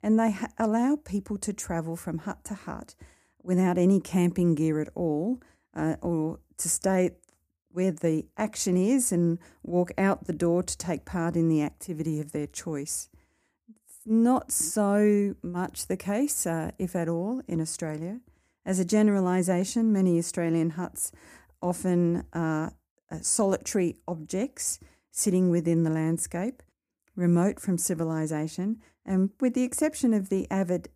and they ha- allow people to travel from hut to hut without any camping gear at all uh, or to stay th- where the action is and walk out the door to take part in the activity of their choice. It's not so much the case, uh, if at all, in Australia. As a generalisation, many Australian huts often are uh, uh, solitary objects sitting within the landscape, remote from civilisation, and with the exception of the avid